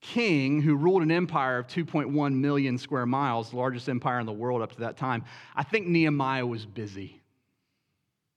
king who ruled an empire of 2.1 million square miles, the largest empire in the world up to that time. I think Nehemiah was busy.